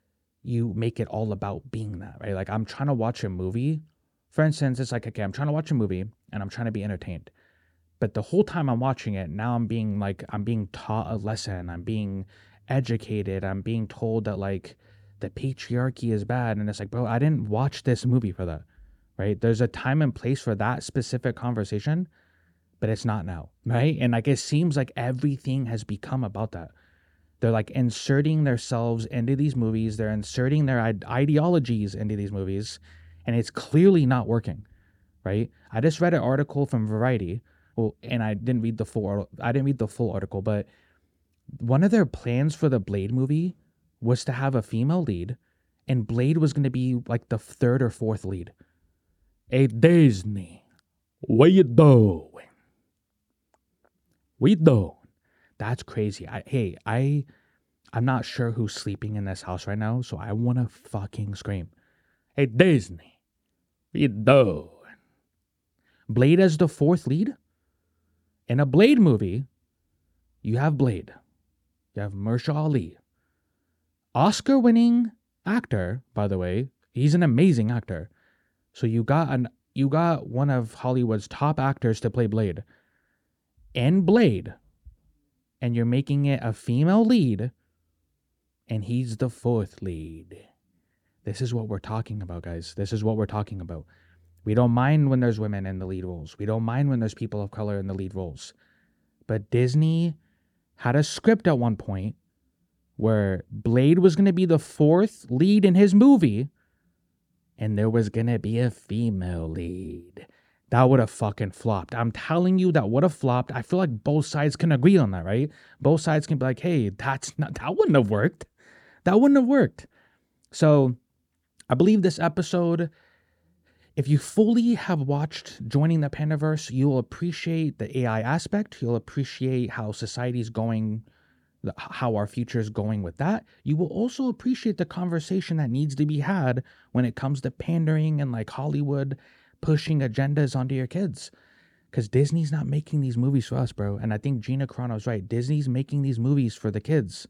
you make it all about being that right like i'm trying to watch a movie for instance it's like okay i'm trying to watch a movie and i'm trying to be entertained but the whole time i'm watching it now i'm being like i'm being taught a lesson i'm being educated i'm being told that like the patriarchy is bad and it's like bro i didn't watch this movie for that right there's a time and place for that specific conversation but it's not now right and like it seems like everything has become about that they're like inserting themselves into these movies. They're inserting their ideologies into these movies. And it's clearly not working. Right? I just read an article from Variety. Well, and I didn't read the full I didn't read the full article, but one of their plans for the Blade movie was to have a female lead, and Blade was gonna be like the third or fourth lead. A Disney. We though. you though. That's crazy. I, hey, I, I'm not sure who's sleeping in this house right now, so I want to fucking scream, "Hey Disney, you do." Blade as the fourth lead. In a Blade movie, you have Blade, you have Mershaw Ali, Oscar-winning actor. By the way, he's an amazing actor. So you got an you got one of Hollywood's top actors to play Blade. And Blade. And you're making it a female lead, and he's the fourth lead. This is what we're talking about, guys. This is what we're talking about. We don't mind when there's women in the lead roles, we don't mind when there's people of color in the lead roles. But Disney had a script at one point where Blade was gonna be the fourth lead in his movie, and there was gonna be a female lead that would have fucking flopped i'm telling you that would have flopped i feel like both sides can agree on that right both sides can be like hey that's not that wouldn't have worked that wouldn't have worked so i believe this episode if you fully have watched joining the pandaverse you will appreciate the ai aspect you'll appreciate how society is going how our future is going with that you will also appreciate the conversation that needs to be had when it comes to pandering and like hollywood pushing agendas onto your kids cuz disney's not making these movies for us bro and i think gina crono's right disney's making these movies for the kids